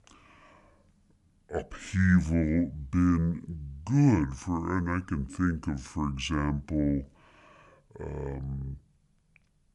upheaval been good for? And I can think of, for example, um,